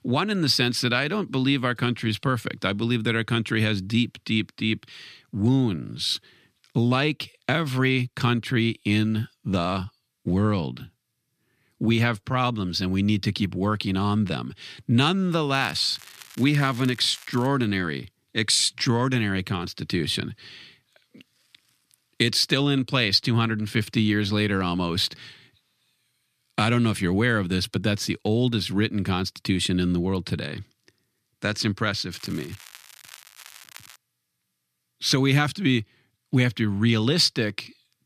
One, in the sense that I don't believe our country is perfect. I believe that our country has deep, deep, deep wounds, like every country in the world. We have problems and we need to keep working on them. Nonetheless, we have an extraordinary, extraordinary constitution. It's still in place 250 years later almost. I don't know if you're aware of this, but that's the oldest written constitution in the world today. That's impressive to me. So we have to, be, we have to be realistic